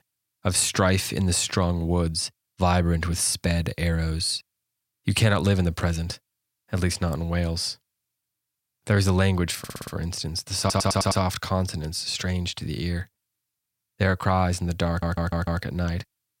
of strife in the strong woods, vibrant with sped arrows. You cannot live in the present, at least not in Wales. There is a language, for instance, the soft consonants, strange to the ear. There are cries in the dark at night.